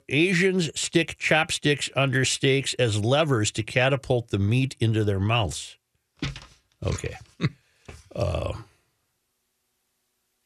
Asians stick chopsticks under steaks as levers to catapult the meat into their mouths. Okay. Uh,